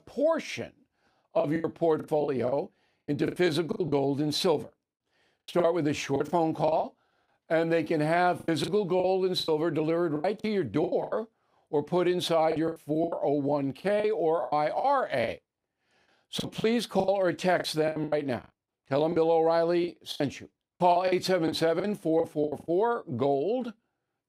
portion of your portfolio into physical gold and silver. Start with a short phone call, and they can have physical gold and silver delivered right to your door or put inside your 401k or IRA. So please call or text them right now. Tell them Bill O'Reilly sent you. Call 877 444 Gold,